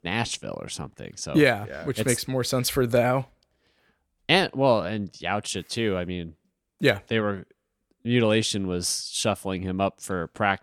Nashville or something so yeah, yeah. which makes more sense for thou and well and Yaucha too i mean yeah they were mutilation was shuffling him up for